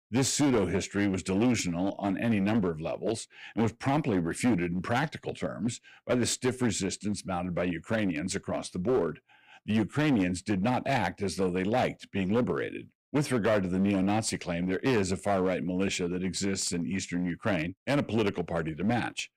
This pseudo history was delusional on any number of levels and was promptly refuted in practical terms by the stiff resistance mounted by Ukrainians across the board. The Ukrainians did not act as though they liked being liberated. With regard to the neo Nazi claim, there is a far right militia that exists in eastern Ukraine and a political party to match.